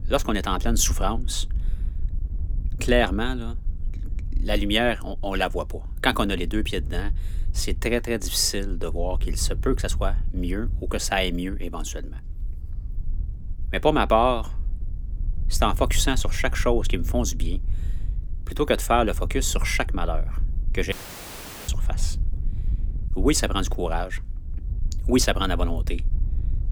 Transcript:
Lorsqu'on est en pleine souffrance, clairement, là, la lumière, on, on la voit pas. Quand on a les deux pieds dedans. C'est très très difficile de voir qu'il se peut que ça soit mieux ou que ça ait mieux éventuellement. Mais pour ma part, c'est en focusant sur chaque chose qui me font du bien, plutôt que de faire le focus sur chaque malheur, que j'ai surface. Oui, ça prend du courage. Oui, ça prend de la volonté.